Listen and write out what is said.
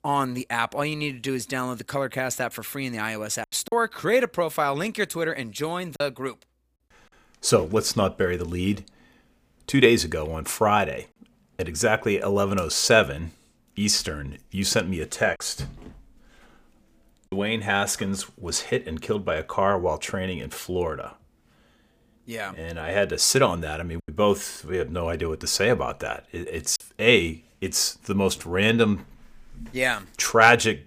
on the app all you need to do is download the Colorcast app for free in the iOS app store create a profile link your twitter and join the group so let's not bury the lead 2 days ago on Friday at exactly 11:07 eastern you sent me a text Dwayne Haskins was hit and killed by a car while training in Florida. Yeah, and I had to sit on that. I mean, we both we have no idea what to say about that. It's a it's the most random, yeah, tragic